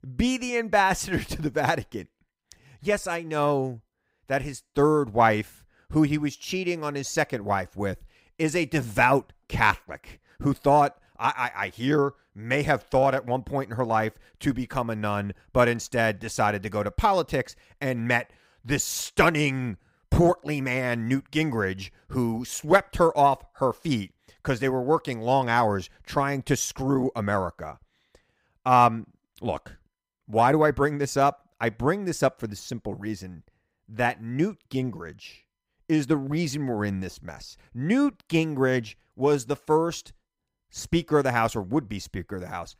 be the ambassador to the Vatican. Yes, I know that his third wife, who he was cheating on his second wife with, is a devout Catholic who thought, I, I, I hear, may have thought at one point in her life to become a nun, but instead decided to go to politics and met this stunning, portly man, Newt Gingrich, who swept her off her feet because they were working long hours trying to screw America. Um, look, why do I bring this up? I bring this up for the simple reason that Newt Gingrich. Is the reason we're in this mess? Newt Gingrich was the first Speaker of the House or would be Speaker of the House